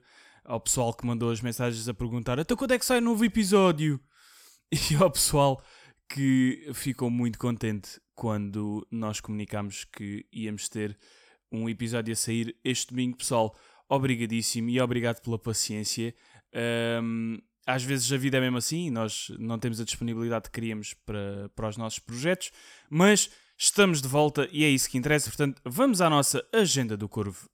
ao pessoal que mandou as mensagens a perguntar até quando é que sai o um novo episódio e ao pessoal que ficou muito contente. Quando nós comunicamos que íamos ter um episódio a sair este domingo. Pessoal, obrigadíssimo e obrigado pela paciência. Um, às vezes a vida é mesmo assim nós não temos a disponibilidade que queríamos para, para os nossos projetos, mas estamos de volta e é isso que interessa. Portanto, vamos à nossa agenda do Corvo